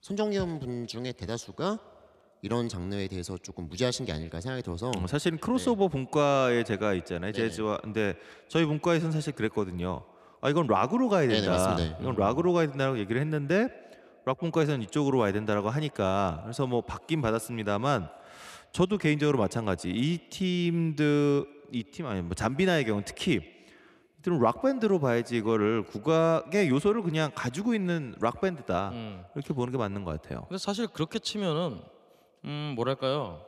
선정위원 분중에 대다수가 이런 장르에 대해서 조금 무지하신 게 아닐까 생각이 들어서 사실은 크로스오버 네. 본과에 제가 있잖아요 근데 저희 본과에서는 사실 그랬거든요 아, 이건 락으로 가야 된다 네네, 네. 이건 락으로 가야 된다고 얘기를 했는데 락 본과에서는 이쪽으로 와야 된다고 하니까 그래서 뭐 받긴 받았습니다만 저도 개인적으로 마찬가지 이 팀들 이팀 아니면 뭐 잠비나의 경우 특히 락 밴드로 봐야지 이거를 국악의 요소를 그냥 가지고 있는 락 밴드다 음. 이렇게 보는 게 맞는 것 같아요 근데 사실 그렇게 치면은 음, 뭐랄까요?